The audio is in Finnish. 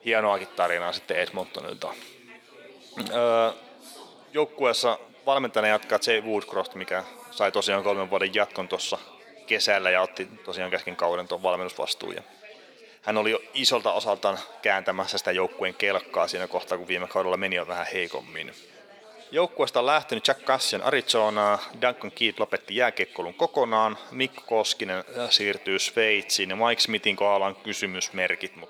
hienoakin tarinaa sitten Edmontonilta. Öö, joukkueessa valmentajana jatkaa Jay Woodcroft, mikä sai tosiaan kolmen vuoden jatkon tuossa kesällä ja otti tosiaan käsken kauden tuon valmennusvastuun. hän oli jo isolta osaltaan kääntämässä sitä joukkueen kelkkaa siinä kohtaa, kun viime kaudella meni jo vähän heikommin. Joukkueesta on lähtenyt Jack Cassian Arizonaa, Duncan Keith lopetti jääkiekkoilun kokonaan, Mikko Koskinen siirtyy Sveitsiin ja Mike Smithin kohdalla kysymysmerkit,